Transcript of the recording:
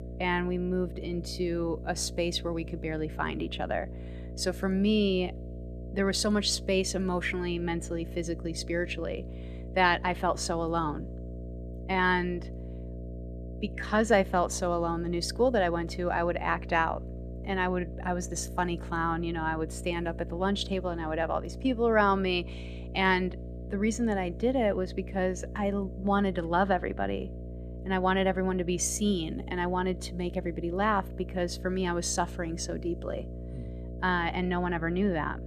And we moved into a space where we could barely find each other. So for me, there was so much space emotionally, mentally, physically, spiritually that I felt so alone. And because I felt so alone, the new school that I went to, I would act out and i would i was this funny clown you know i would stand up at the lunch table and i would have all these people around me and the reason that i did it was because i wanted to love everybody and i wanted everyone to be seen and i wanted to make everybody laugh because for me i was suffering so deeply mm. uh, and no one ever knew that